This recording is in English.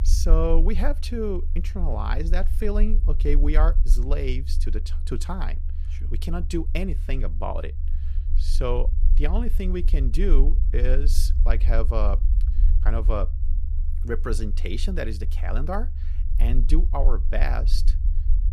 So we have to internalize that feeling okay we are slaves to the t- to time. Sure. We cannot do anything about it. So the only thing we can do is like have a kind of a representation that is the calendar and do our best